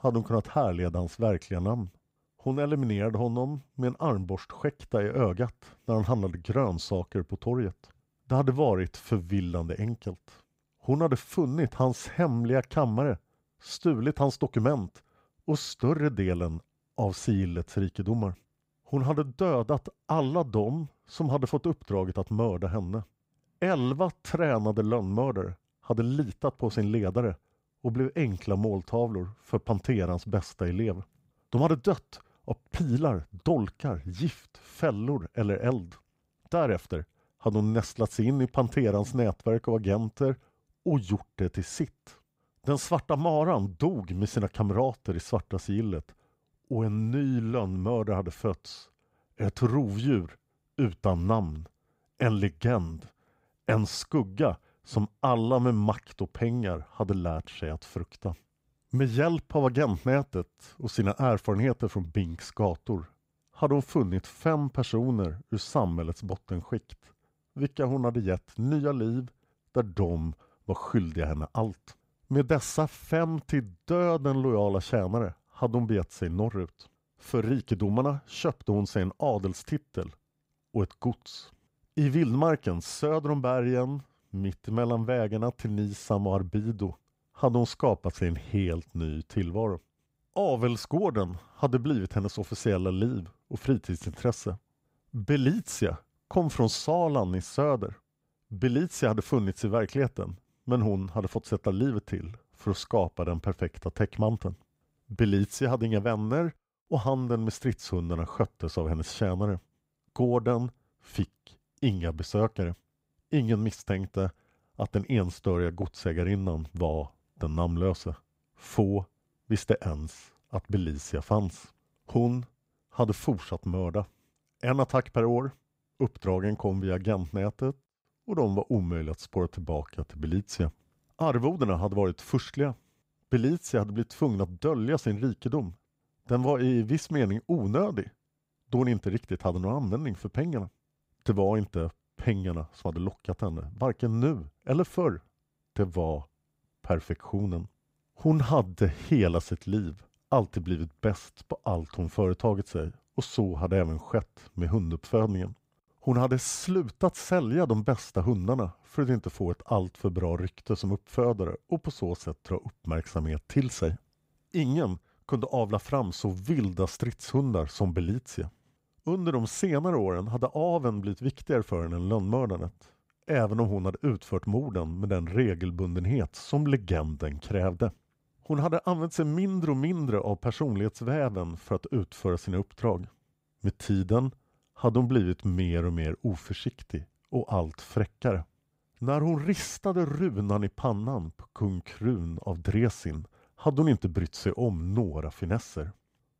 hade hon kunnat härleda hans verkliga namn. Hon eliminerade honom med en armborstskäkta i ögat när han handlade grönsaker på torget. Det hade varit förvillande enkelt. Hon hade funnit hans hemliga kammare, stulit hans dokument och större delen av Silets rikedomar. Hon hade dödat alla de som hade fått uppdraget att mörda henne. Elva tränade lönnmördare hade litat på sin ledare och blev enkla måltavlor för Panterans bästa elev. De hade dött av pilar, dolkar, gift, fällor eller eld. Därefter hade hon nästlat sig in i Panterans nätverk av agenter och gjort det till sitt. Den svarta maran dog med sina kamrater i svarta sigillet och en ny lönnmördare hade fötts. Ett rovdjur utan namn. En legend. En skugga som alla med makt och pengar hade lärt sig att frukta. Med hjälp av agentnätet och sina erfarenheter från Binks gator hade hon funnit fem personer ur samhällets bottenskikt vilka hon hade gett nya liv där de var skyldiga henne allt. Med dessa fem till döden lojala tjänare hade hon begett sig norrut. För rikedomarna köpte hon sig en adelstitel och ett gods. I vildmarken söder om bergen mitt mellan vägarna till Nisam och Arbido hade hon skapat sig en helt ny tillvaro. Avelsgården hade blivit hennes officiella liv och fritidsintresse. Belicia kom från Salan i söder. Belicia hade funnits i verkligheten men hon hade fått sätta livet till för att skapa den perfekta täckmanten. Belicia hade inga vänner och handeln med stridshundarna sköttes av hennes tjänare. Gården fick inga besökare. Ingen misstänkte att den enstöriga godsägarinnan var den namnlöse. Få visste ens att Belicia fanns. Hon hade fortsatt mörda. En attack per år. Uppdragen kom via agentnätet och de var omöjliga att spåra tillbaka till Belicia. Arvoderna hade varit förskliga. Belicia hade blivit tvungen att dölja sin rikedom. Den var i viss mening onödig då hon inte riktigt hade någon användning för pengarna. Det var inte... Pengarna som hade lockat henne, varken nu eller förr, det var perfektionen. Hon hade hela sitt liv alltid blivit bäst på allt hon företagit sig och så hade även skett med hunduppfödningen. Hon hade slutat sälja de bästa hundarna för att inte få ett allt för bra rykte som uppfödare och på så sätt dra uppmärksamhet till sig. Ingen kunde avla fram så vilda stridshundar som Belizia. Under de senare åren hade aven blivit viktigare för henne än lönnmördandet. Även om hon hade utfört morden med den regelbundenhet som legenden krävde. Hon hade använt sig mindre och mindre av personlighetsväven för att utföra sina uppdrag. Med tiden hade hon blivit mer och mer oförsiktig och allt fräckare. När hon ristade runan i pannan på kung Krun av Dresin hade hon inte brytt sig om några finesser.